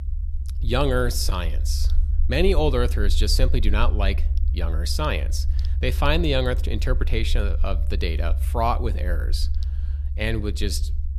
younger science. Many old earthers just simply do not like younger science. They find the young earth interpretation of the data fraught with errors and with just,